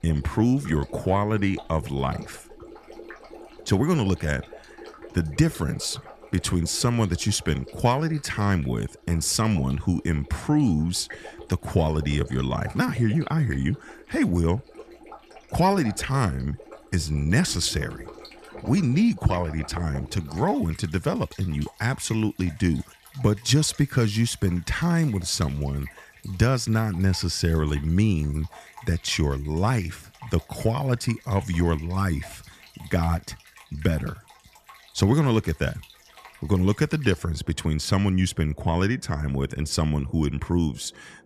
improve your quality of life. So, we're going to look at the difference between someone that you spend quality time with and someone who improves the quality of your life. Now, I hear you. I hear you. Hey, Will, quality time is necessary. We need quality time to grow and to develop. And you absolutely do but just because you spend time with someone does not necessarily mean that your life the quality of your life got better so we're going to look at that we're going to look at the difference between someone you spend quality time with and someone who improves